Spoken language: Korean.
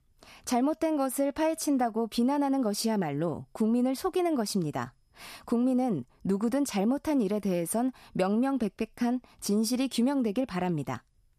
잘못된 것을 파헤친다고 비난하는 것이야말로 국민을 속이는 것입니다. 국민은 누구든 잘못한 일에 대해선 명명백백한 진실이 규명되길 바랍니다.